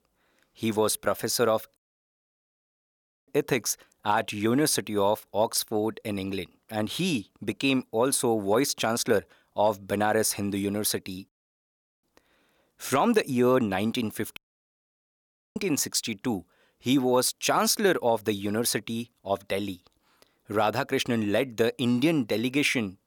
he was professor of ethics at university of oxford in england and he became also vice-chancellor of benares hindu university from the year 1953 1962 he was chancellor of the university of delhi radhakrishnan led the indian delegation